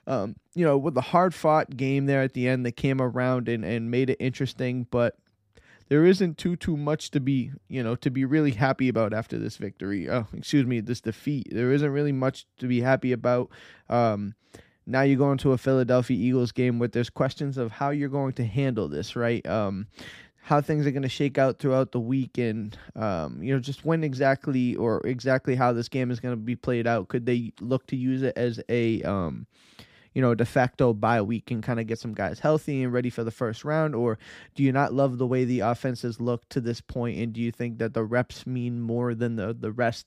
you know with the hard fought game there at the end that came around and, and made it interesting, but there isn't too too much to be you know to be really happy about after this victory, oh excuse me, this defeat, there isn't really much to be happy about um now you' go into a Philadelphia Eagles game where there's questions of how you're going to handle this right um how things are going to shake out throughout the week, and um, you know, just when exactly or exactly how this game is going to be played out? Could they look to use it as a, um, you know, de facto bye week and kind of get some guys healthy and ready for the first round? Or do you not love the way the offenses look to this point And do you think that the reps mean more than the the